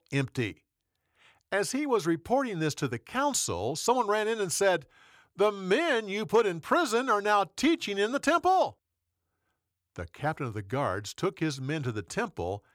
empty as he was reporting this to the council, someone ran in and said, The men you put in prison are now teaching in the temple. The captain of the guards took his men to the temple,